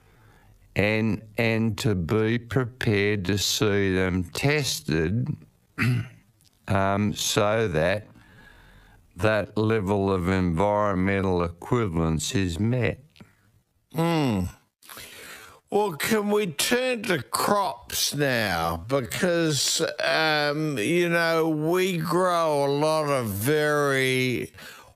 and and to be prepared to see them tested, um, so that that level of environmental equivalence is met. Mm. Well, can we turn to crops now? Because um, you know we grow a lot of very